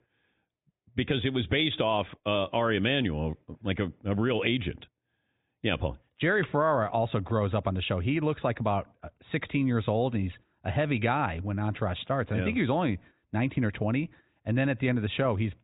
because it was based off uh, Ari Emanuel, like a a real agent. Yeah, Paul. Jerry Ferrara also grows up on the show. He looks like about 16 years old, and he's a heavy guy when Entourage starts. And yeah. I think he was only 19 or 20 and then at the end of the show he's